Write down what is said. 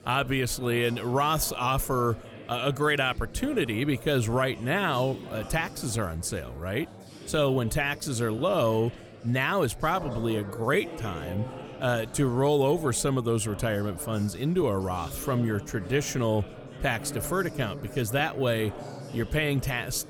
Obviously, and Roths offer a great opportunity because right now uh, taxes are on sale. Right. So when taxes are low, now is probably a great time uh, to roll over some of those retirement funds into a Roth from your traditional tax deferred account because that way. You're paying tax,